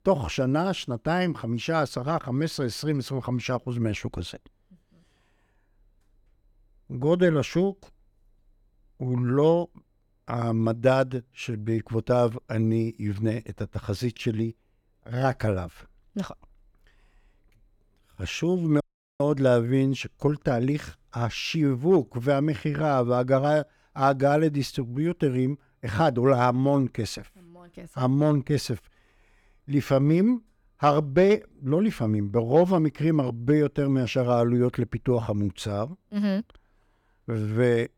תוך שנה, שנתיים, חמישה, עשרה, חמש עשרה, עשרים, עשרים, וחמישה אחוז מהשוק הזה. גודל השוק הוא לא המדד שבעקבותיו אני אבנה את התחזית שלי רק עליו. נכון. חשוב מאוד להבין שכל תהליך השיווק והמכירה וההגעה לדיסטריביוטרים, אחד, עולה המון כסף. המון כסף. המון כסף. לפעמים, הרבה, לא לפעמים, ברוב המקרים, הרבה יותר מאשר העלויות לפיתוח המוצר. Mm-hmm.